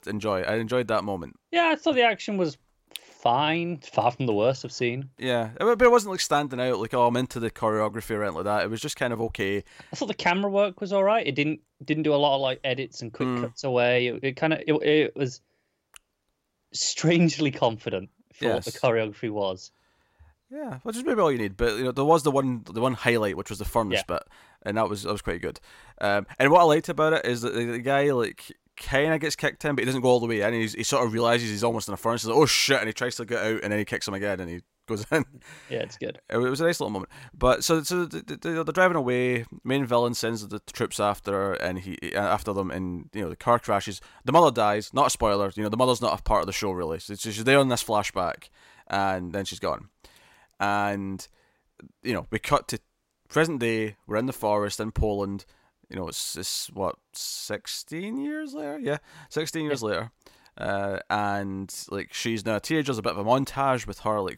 enjoy. I enjoyed that moment. Yeah, I thought the action was fine. Far from the worst I've seen. Yeah, but it wasn't like standing out. Like, oh, I'm into the choreography, or anything like that. It was just kind of okay. I thought the camera work was all right. It didn't didn't do a lot of like edits and quick mm. cuts away. It, it kind of it, it was strangely confident for yes. what the choreography was. Yeah, which is maybe all you need, but you know there was the one, the one highlight, which was the furnace yeah. bit, and that was that was quite good. Um, and what I liked about it is that the guy like kinda gets kicked in, but he doesn't go all the way in. He's, he sort of realizes he's almost in a furnace. He's like, oh shit! And he tries to get out, and then he kicks him again, and he goes in. Yeah, it's good. It was a nice little moment. But so so they're driving away. Main villain sends the troops after, and he after them, and you know the car crashes. The mother dies. Not a spoiler. You know the mother's not a part of the show really. So she's there on this flashback, and then she's gone. And you know, we cut to present day. We're in the forest in Poland. You know, it's this what sixteen years later? Yeah, sixteen years yeah. later. Uh, and like she's now a teenager. A bit of a montage with her,